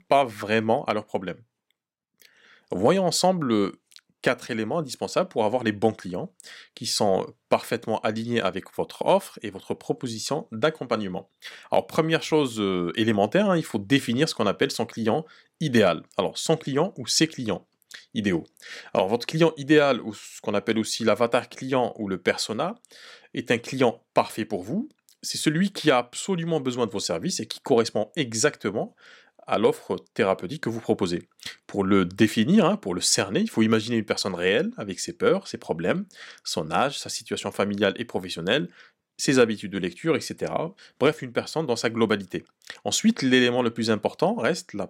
pas vraiment à leur problème. Voyons ensemble... Quatre éléments indispensables pour avoir les bons clients qui sont parfaitement alignés avec votre offre et votre proposition d'accompagnement. Alors première chose euh, élémentaire, hein, il faut définir ce qu'on appelle son client idéal. Alors son client ou ses clients idéaux. Alors votre client idéal ou ce qu'on appelle aussi l'avatar client ou le persona est un client parfait pour vous. C'est celui qui a absolument besoin de vos services et qui correspond exactement à l'offre thérapeutique que vous proposez pour le définir pour le cerner il faut imaginer une personne réelle avec ses peurs ses problèmes son âge sa situation familiale et professionnelle ses habitudes de lecture etc bref une personne dans sa globalité ensuite l'élément le plus important reste la